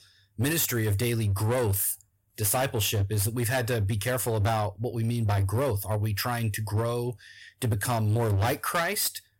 ministry of daily growth discipleship is that we've had to be careful about what we mean by growth are we trying to grow to become more like christ